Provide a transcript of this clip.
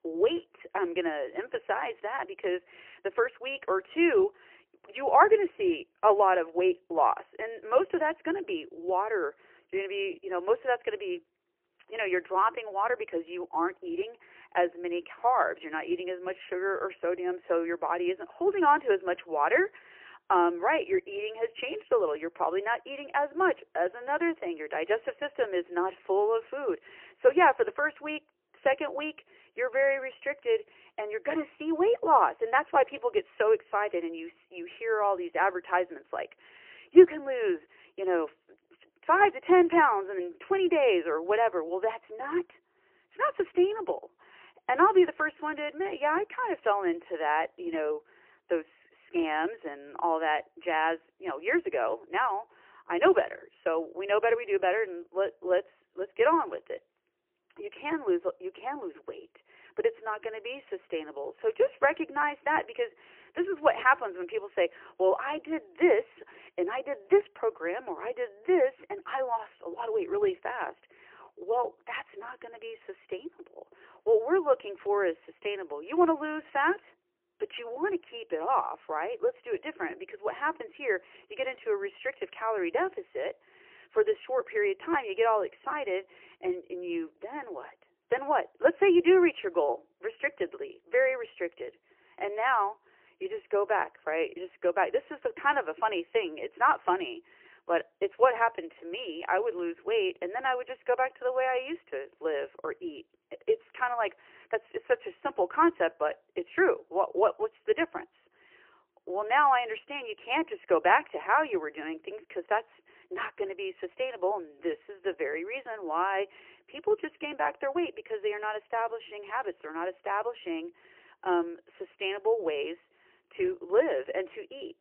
Weight. I'm going to emphasize that because the first week or two, you are going to see a lot of weight loss. And most of that's going to be water. You're going to be, you know, most of that's going to be. You know, you're dropping water because you aren't eating as many carbs. You're not eating as much sugar or sodium. So your body isn't holding on to as much water. Um, right. Your eating has changed a little. You're probably not eating as much as another thing. Your digestive system is not full of food. So, yeah, for the first week, second week you're very restricted and you're going to see weight loss and that's why people get so excited and you you hear all these advertisements like you can lose you know f- 5 to 10 pounds in 20 days or whatever well that's not it's not sustainable and i'll be the first one to admit yeah i kind of fell into that you know those scams and all that jazz you know years ago now i know better so we know better we do better and let, let's let's get on with it you can lose you can lose weight but it's not going to be sustainable so just recognize that because this is what happens when people say well I did this and I did this program or I did this and I lost a lot of weight really fast well that's not going to be sustainable what we're looking for is sustainable you want to lose fat but you want to keep it off right let's do it different because what happens here you get into a restrictive calorie deficit for this short period of time, you get all excited and, and you then what? Then what? Let's say you do reach your goal restrictedly, very restricted. And now you just go back, right? You just go back. This is the kind of a funny thing. It's not funny, but it's what happened to me. I would lose weight and then I would just go back to the way I used to live or eat. It's kind of like that's it's such a simple concept, but it's true. What what what's the difference? Well, now I understand you can't just go back to how you were doing things because that's not going to be sustainable. And this is the very reason why people just gain back their weight because they are not establishing habits, they're not establishing um, sustainable ways to live and to eat.